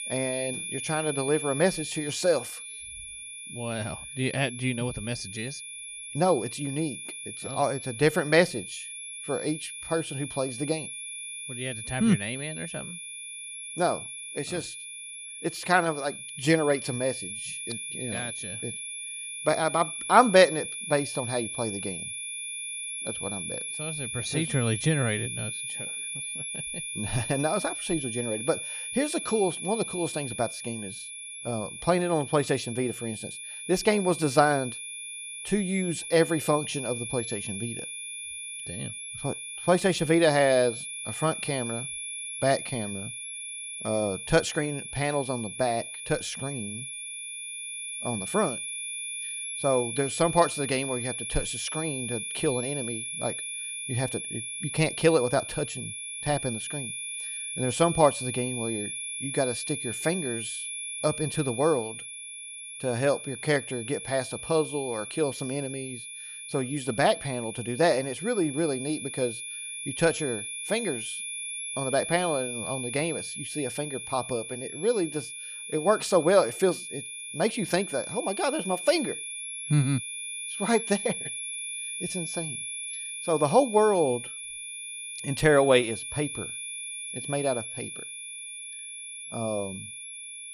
And you're trying to deliver a message to yourself. Wow. Do you do you know what the message is? No, it's unique. It's oh. a, it's a different message for each person who plays the game. What, do you have to type hmm. your name in or something? No, it's oh. just, it's kind of like generates a message. It, you know, gotcha. It, but I, I, I'm betting it based on how you play the game. That's what I'm betting. So is it procedurally That's generated? It. No, it's a joke. and that was how proceeds were generated but here's the coolest one of the coolest things about this game is uh, playing it on PlayStation Vita for instance this game was designed to use every function of the PlayStation Vita damn so PlayStation Vita has a front camera back camera uh, touch screen panels on the back touch screen on the front so there's some parts of the game where you have to touch the screen to kill an enemy like you have to you can't kill it without touching Tap in the screen, and there's some parts of the game where you you got to stick your fingers up into the world to help your character get past a puzzle or kill some enemies. So you use the back panel to do that, and it's really really neat because you touch your fingers on the back panel and on the game, it's, you see a finger pop up, and it really just it works so well. It feels it makes you think that oh my god, there's my finger, mm-hmm. it's right there. It's insane. So the whole world. And tear away is paper it's made out of paper um,